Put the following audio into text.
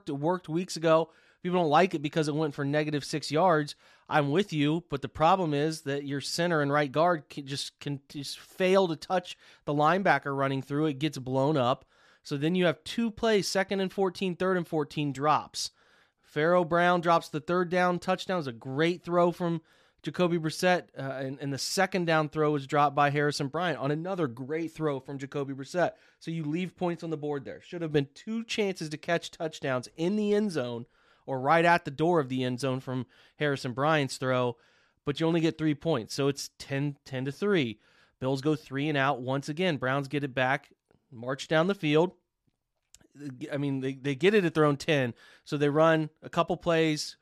it worked weeks ago people don't like it because it went for negative six yards. I'm with you but the problem is that your center and right guard can just can just fail to touch the linebacker running through it gets blown up so then you have two plays second and 14 third and 14 drops Pharaoh Brown drops the third down touchdown is a great throw from. Jacoby Brissett uh, and, and the second down throw was dropped by Harrison Bryant on another great throw from Jacoby Brissett. So you leave points on the board there. Should have been two chances to catch touchdowns in the end zone or right at the door of the end zone from Harrison Bryant's throw, but you only get three points. So it's 10, 10 to 3. Bills go three and out once again. Browns get it back, march down the field. I mean, they, they get it at their own 10. So they run a couple plays,